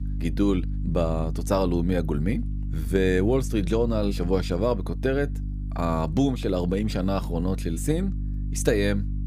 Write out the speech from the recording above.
גידול בתוצר הלאומי הגולמי ווול סטריט ג'ורנל שבוע שעבר בכותרת הבום של 40 שנה האחרונות של סין הסתיים